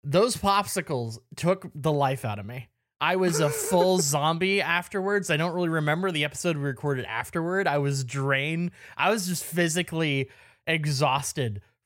those popsicles took the life out of me i was a full zombie afterwards i don't really remember the episode we recorded afterward i was drained i was just physically exhausted